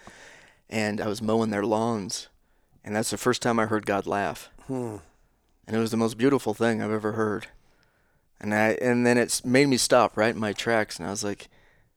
and I was mowing their lawns, and that's the first time I heard God laugh. Hmm. And it was the most beautiful thing I've ever heard. And I and then it made me stop right in my tracks, and I was like,